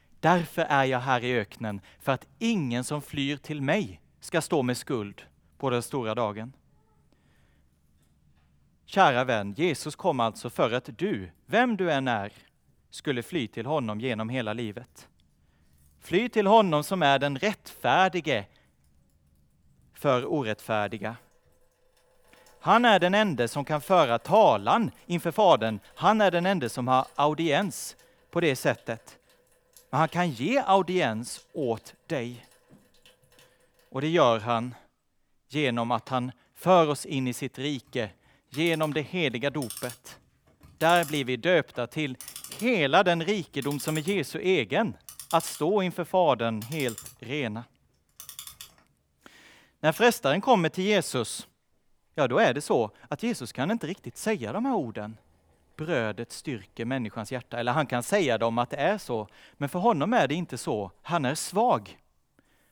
Därför är jag här i öknen, för att ingen som flyr till mig ska stå med skuld på den stora dagen. Kära vän, Jesus kom alltså för att du, vem du än är, skulle fly till honom genom hela livet. Fly till honom som är den rättfärdige för orättfärdiga. Han är den ende som kan föra talan inför Fadern. Han är den ende som har audiens på det sättet. Men han kan ge audiens åt dig. Och det gör han genom att han för oss in i sitt rike, genom det heliga dopet. Där blir vi döpta till hela den rikedom som är Jesu egen, att stå inför Fadern helt rena. När frästaren kommer till Jesus, ja, då är det så att Jesus kan inte riktigt säga de här orden. Brödet styrker människans hjärta, eller han kan säga dem att det är så, men för honom är det inte så. Han är svag.